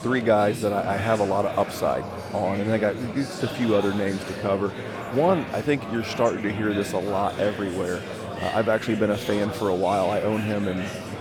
three guys that I, I have a lot of upside on, and I got just a few other names to cover. One, I think you're starting to hear this a lot everywhere. Uh, I've actually been a fan for a while. I own him in